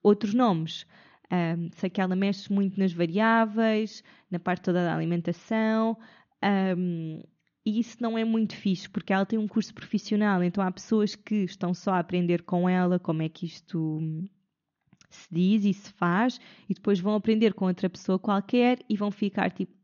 outros nomes. Um, sei que ela mexe muito nas variáveis, na parte toda da alimentação, e um, isso não é muito fixe, porque ela tem um curso profissional, então há pessoas que estão só a aprender com ela como é que isto se diz e se faz, e depois vão aprender com outra pessoa qualquer e vão ficar tipo: